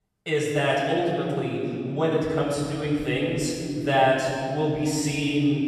is that ultimately when it comes to doing things that will be seen